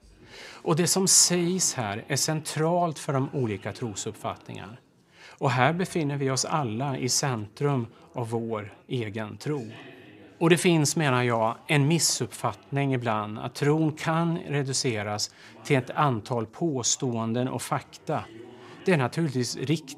Och Det som sägs här är centralt för de olika trosuppfattningarna. Här befinner vi oss alla i centrum av vår egen tro. Och Det finns, menar jag, en missuppfattning ibland att tron kan reduceras till ett antal påståenden och fakta. Det är naturligtvis